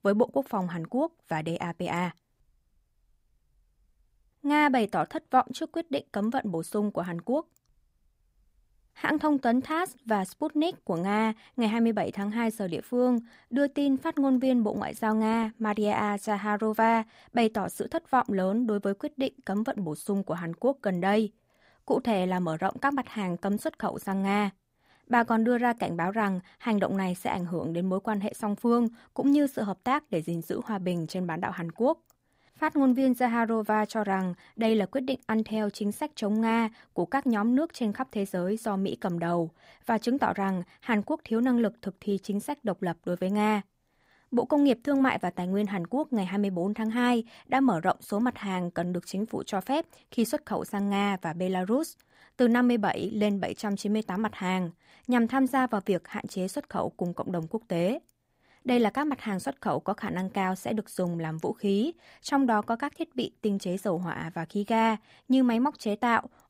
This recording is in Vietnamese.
với Bộ Quốc phòng Hàn Quốc và DAPA. Nga bày tỏ thất vọng trước quyết định cấm vận bổ sung của Hàn Quốc. Hãng thông tấn TASS và Sputnik của Nga ngày 27 tháng 2 giờ địa phương đưa tin phát ngôn viên Bộ Ngoại giao Nga Maria Zaharova bày tỏ sự thất vọng lớn đối với quyết định cấm vận bổ sung của Hàn Quốc gần đây, cụ thể là mở rộng các mặt hàng cấm xuất khẩu sang Nga. Bà còn đưa ra cảnh báo rằng hành động này sẽ ảnh hưởng đến mối quan hệ song phương cũng như sự hợp tác để gìn giữ hòa bình trên bán đảo Hàn Quốc. Phát ngôn viên Zaharova cho rằng đây là quyết định ăn theo chính sách chống Nga của các nhóm nước trên khắp thế giới do Mỹ cầm đầu và chứng tỏ rằng Hàn Quốc thiếu năng lực thực thi chính sách độc lập đối với Nga. Bộ Công nghiệp Thương mại và Tài nguyên Hàn Quốc ngày 24 tháng 2 đã mở rộng số mặt hàng cần được chính phủ cho phép khi xuất khẩu sang Nga và Belarus từ 57 lên 798 mặt hàng nhằm tham gia vào việc hạn chế xuất khẩu cùng cộng đồng quốc tế. Đây là các mặt hàng xuất khẩu có khả năng cao sẽ được dùng làm vũ khí, trong đó có các thiết bị tinh chế dầu hỏa và khí ga như máy móc chế tạo,